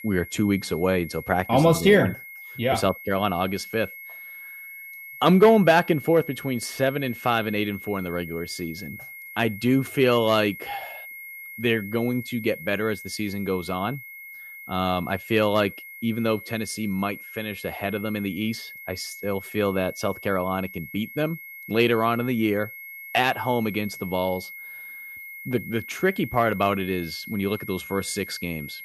we are two weeks away until practice. Almost here. Week. Yeah. South Carolina, August 5th. I'm going back and forth between seven and five and eight and four in the regular season. I do feel like they're going to get better as the season goes on. Um, I feel like even though Tennessee might finish ahead of them in the East, I still feel that South Carolina can beat them later on in the year at home against the balls. The, the tricky part about it is when you look at those first six games,